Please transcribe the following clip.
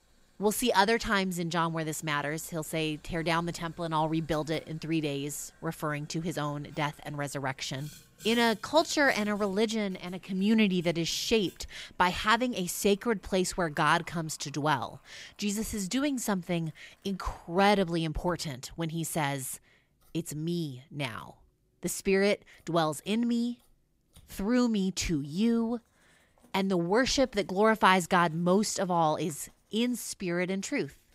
We'll see other times in John where this matters. He'll say, Tear down the temple and I'll rebuild it in three days, referring to his own death and resurrection. In a culture and a religion and a community that is shaped by having a sacred place where God comes to dwell, Jesus is doing something incredibly important when he says, It's me now. The Spirit dwells in me, through me to you. And the worship that glorifies God most of all is. In spirit and truth,